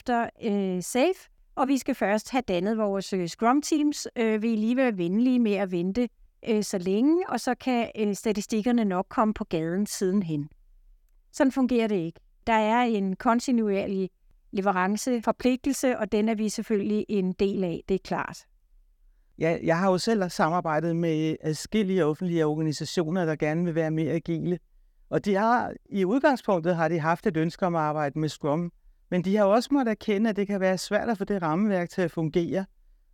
øh, Safe, og vi skal først have dannet vores Scrum-teams. Øh, vi er lige være venlige med at vente øh, så længe, og så kan øh, statistikkerne nok komme på gaden sidenhen? Sådan fungerer det ikke. Der er en kontinuerlig Leverance, forpligtelse, og den er vi selvfølgelig en del af, det er klart. Ja, jeg har jo selv samarbejdet med forskellige offentlige organisationer, der gerne vil være mere agile. Og de har, i udgangspunktet har de haft et ønske om at arbejde med Scrum, men de har også måttet erkende, at det kan være svært at få det rammeværk til at fungere.